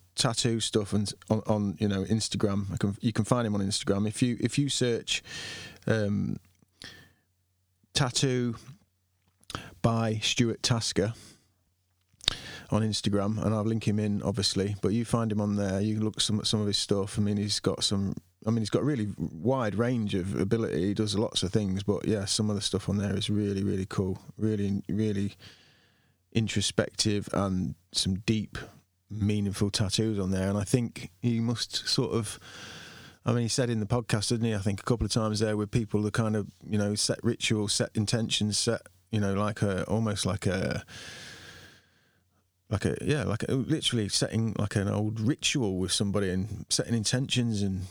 tattoo stuff and on, on you know, Instagram. I can, you can find him on Instagram if you if you search um, tattoo by Stuart Tasker on Instagram, and I'll link him in obviously, but you find him on there, you can look some, some of his stuff. I mean, he's got some. I mean he's got a really wide range of ability he does lots of things but yeah some of the stuff on there is really really cool really really introspective and some deep meaningful tattoos on there and I think he must sort of I mean he said in the podcast didn't he I think a couple of times there with people the kind of you know set rituals set intentions set you know like a almost like a like a yeah, like a, literally setting like an old ritual with somebody and setting intentions and